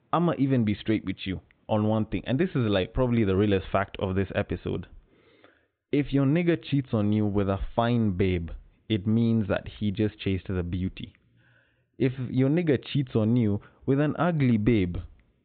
I'ma even be straight with you on one thing. And this is like probably the realest fact of this episode. If your nigga cheats on you with a fine babe, it means that he just chased the beauty. If your nigga cheats on you with an ugly babe,